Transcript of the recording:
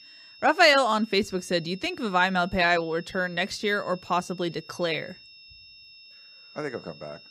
Rafael on Facebook said, "Do you think Vivian Malpei will return next year or possibly declare?" I think he'll come back.